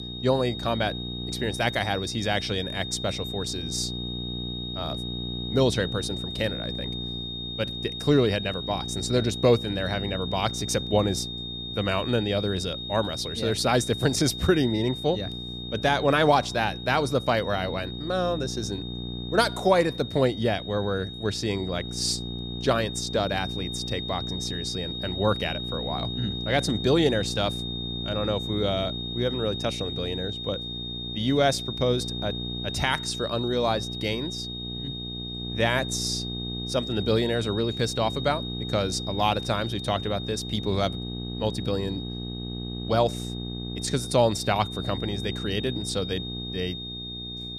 the only combat experience that guy had was he's actually an ex special forces uh, military person from Canada, I think, but clearly had never boxed. And so they're just both in there having never boxed, except one is the mountain and the other is an arm wrestler. So yeah. their size difference is pretty meaningful. Yeah. But that when I watched that, that was the fight where I went, No, this isn't. We're not quite at the point yet where we're, we're seeing like s- giant stud athletes take boxing seriously and, and work at it for a while. Mm-hmm. I got some billionaire stuff. I don't know if we, uh, we haven't really touched on the billionaires, but the US proposed a, a tax for unrealized gains. Mm-hmm. That's something the billionaires are really pissed off about because a lot of times we've talked about this people who have multi billion wealth. It's because it's all in stock for companies they created and so they they